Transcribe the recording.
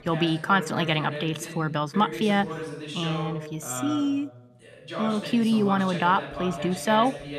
you'll be constantly getting updates for Bills Mafia. And if you see a little cutie you want to adopt, please do so.